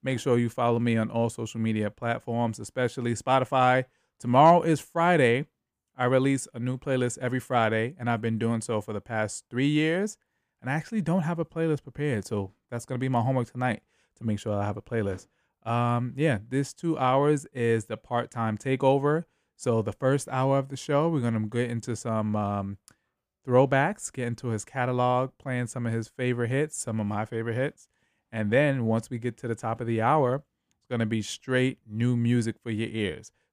make sure you follow me on all social media platforms especially spotify tomorrow is friday i release a new playlist every friday and i've been doing so for the past three years and I actually don't have a playlist prepared. So that's gonna be my homework tonight to make sure I have a playlist. Um, yeah, this two hours is the part time takeover. So, the first hour of the show, we're gonna get into some um, throwbacks, get into his catalog, playing some of his favorite hits, some of my favorite hits. And then once we get to the top of the hour, it's gonna be straight new music for your ears.